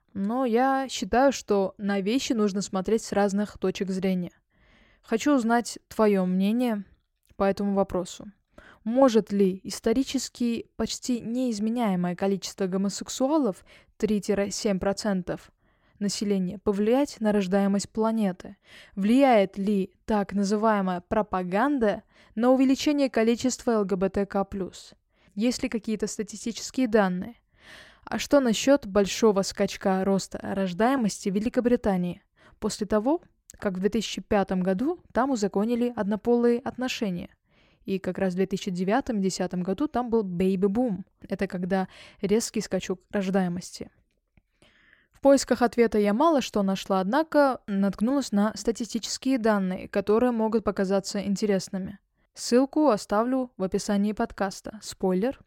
Но я считаю, что на вещи нужно смотреть с разных точек зрения. Хочу узнать твое мнение, по этому вопросу. Может ли исторически почти неизменяемое количество гомосексуалов 3-7% населения повлиять на рождаемость планеты? Влияет ли так называемая пропаганда на увеличение количества ЛГБТК? Есть ли какие-то статистические данные? А что насчет большого скачка роста рождаемости в Великобритании после того? как в 2005 году там узаконили однополые отношения. И как раз в 2009-2010 году там был бейби-бум. Это когда резкий скачок рождаемости. В поисках ответа я мало что нашла, однако наткнулась на статистические данные, которые могут показаться интересными. Ссылку оставлю в описании подкаста. Спойлер.